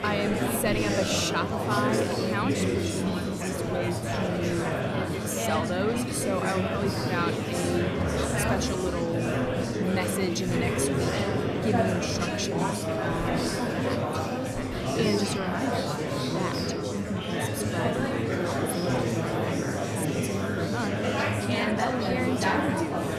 I am setting up a Shopify account, which will be the easiest way to um, sell those. So, I will probably put out a special little message in the next week giving you instructions on that. And just a reminder that you can become a subscriber for as little as 99 cents per month, and that will guarantee you